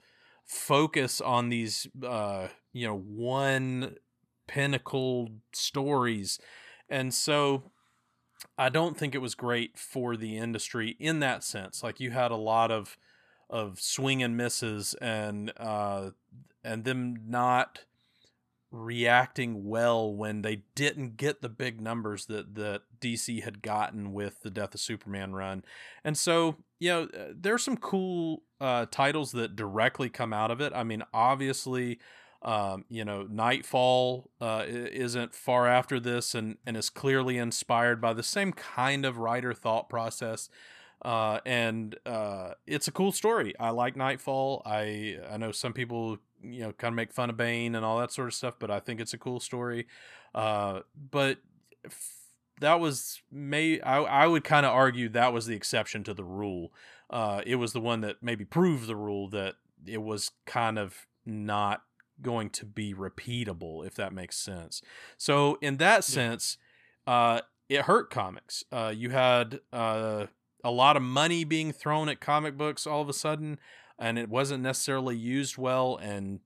focus on these, uh, you know, one pinnacle stories, and so I don't think it was great for the industry in that sense. Like you had a lot of of swing and misses, and uh, and them not reacting well when they didn't get the big numbers that that DC had gotten with the Death of Superman run, and so you know there are some cool uh, titles that directly come out of it. I mean, obviously, um, you know, Nightfall uh, isn't far after this, and and is clearly inspired by the same kind of writer thought process. Uh, and, uh, it's a cool story. I like nightfall. I, I know some people, you know, kind of make fun of Bane and all that sort of stuff, but I think it's a cool story. Uh, but f- that was may, I, I would kind of argue that was the exception to the rule. Uh, it was the one that maybe proved the rule that it was kind of not going to be repeatable, if that makes sense. So in that sense, yeah. uh, it hurt comics. Uh, you had, uh, a lot of money being thrown at comic books all of a sudden, and it wasn't necessarily used well, and